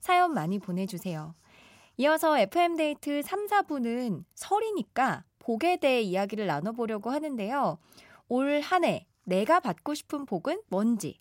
사연 많이 보내주세요. 이어서 FM데이트 3, 4분는 설이니까 복에 대해 이야기를 나눠보려고 하는데요. 올한해 내가 받고 싶은 복은 뭔지